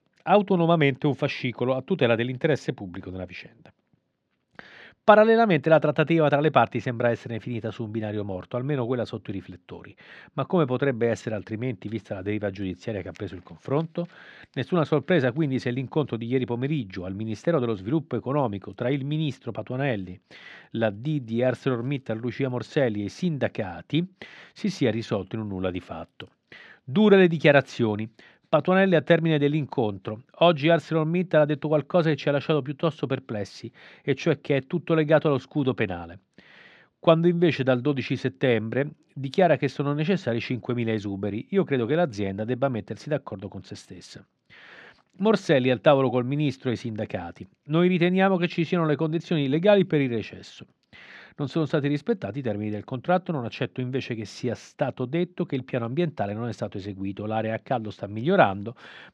autonomamente un fascicolo a tutela dell'interesse pubblico della vicenda Parallelamente la trattativa tra le parti sembra essere finita su un binario morto, almeno quella sotto i riflettori. Ma come potrebbe essere altrimenti vista la deriva giudiziaria che ha preso il confronto? Nessuna sorpresa quindi se l'incontro di ieri pomeriggio al Ministero dello Sviluppo Economico tra il Ministro Patuanelli, la DD ArcelorMittal Lucia Morselli e i sindacati si sia risolto in un nulla di fatto. Dure le dichiarazioni. Patuanelli a termine dell'incontro. Oggi Arsenal Mitterr ha detto qualcosa che ci ha lasciato piuttosto perplessi, e cioè che è tutto legato allo scudo penale. Quando invece dal 12 settembre dichiara che sono necessari 5.000 esuberi, io credo che l'azienda debba mettersi d'accordo con se stessa. Morselli al tavolo col ministro e i sindacati. Noi riteniamo che ci siano le condizioni legali per il recesso. Non sono stati rispettati i termini del contratto, non accetto invece che sia stato detto che il piano ambientale non è stato eseguito. L'area a caldo sta migliorando,